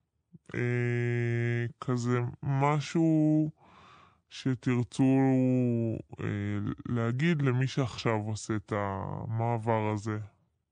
אה, כזה משהו שתרצו אה, להגיד למי שעכשיו עושה את המעבר הזה